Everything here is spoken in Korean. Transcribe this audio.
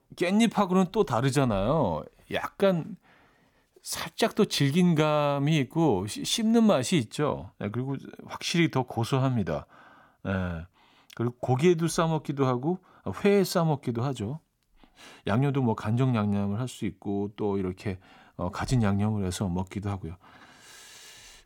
깻잎하고는 또 다르잖아요. 약간 살짝 또 질긴 감이 있고 씹는 맛이 있죠. 그리고 확실히 더 고소합니다. 그리고 고기에도 싸먹기도 하고 회에 싸먹기도 하죠. 양념도 뭐 간정 양념을 할수 있고 또 이렇게 가진 양념을 해서 먹기도 하고요.